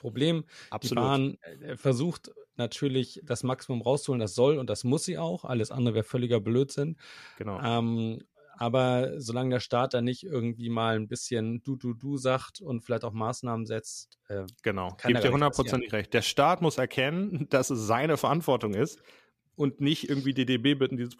Problem, Absolut. die Bahn versucht natürlich das Maximum rauszuholen, das soll und das muss sie auch, alles andere wäre völliger Blödsinn, genau. Ähm, aber solange der Staat da nicht irgendwie mal ein bisschen du, du, du sagt und vielleicht auch Maßnahmen setzt, äh, genau, gibt er hundertprozentig recht. Der Staat muss erkennen, dass es seine Verantwortung ist und nicht irgendwie die DB bitten, dieses